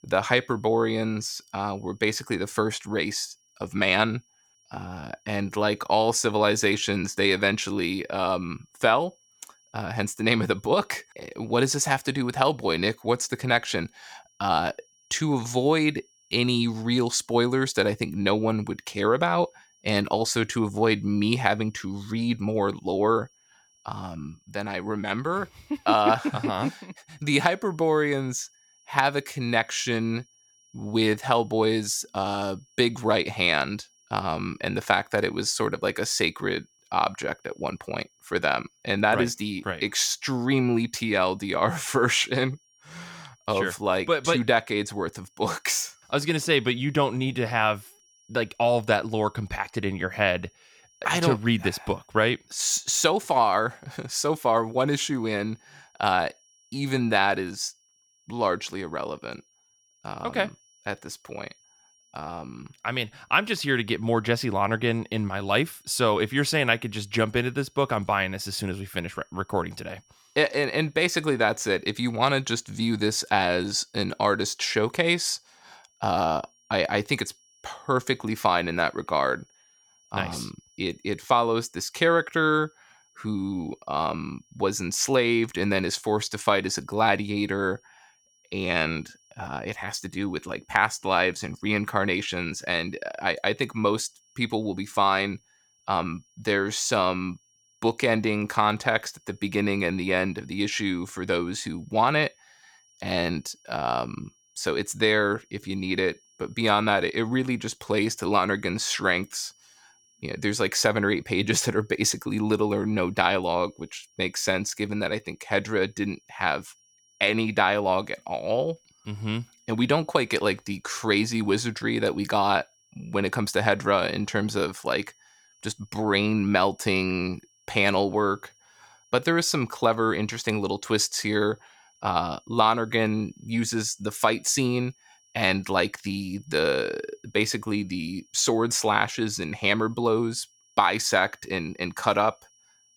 the Hyperboreans uh, were basically the first race of man. Uh, and like all civilizations, they eventually um, fell, uh, hence the name of the book. What does this have to do with Hellboy, Nick? What's the connection? Uh, to avoid any real spoilers that I think no one would care about. And also to avoid me having to read more lore um, than I remember. Uh, uh-huh. The Hyperboreans have a connection with Hellboy's uh, big right hand um, and the fact that it was sort of like a sacred object at one point for them. And that right. is the right. extremely TLDR version of sure. like but, but- two decades worth of books. I was gonna say, but you don't need to have like all of that lore compacted in your head I to read this book, right? So far, so far, one issue in, uh, even that is largely irrelevant. Um, okay. at this point, um, I mean, I'm just here to get more Jesse Lonergan in my life. So if you're saying I could just jump into this book, I'm buying this as soon as we finish re- recording today. And, and basically, that's it. If you want to just view this as an artist showcase. Uh, I, I think it's perfectly fine in that regard nice. um, it, it follows this character who um, was enslaved and then is forced to fight as a gladiator and uh, it has to do with like past lives and reincarnations and i, I think most people will be fine um, there's some bookending context at the beginning and the end of the issue for those who want it and um, so, it's there if you need it. But beyond that, it really just plays to Lonergan's strengths. You know, there's like seven or eight pages that are basically little or no dialogue, which makes sense given that I think Hedra didn't have any dialogue at all. Mm-hmm. And we don't quite get like the crazy wizardry that we got when it comes to Hedra in terms of like just brain melting panel work. But there is some clever, interesting little twists here uh lonergan uses the fight scene and like the the basically the sword slashes and hammer blows bisect and and cut up